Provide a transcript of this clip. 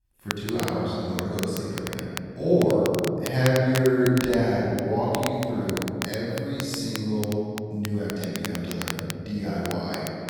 for two hours in order to go to sleep every night? Or have your dad walk you through every single new activity you have to learn, DIY.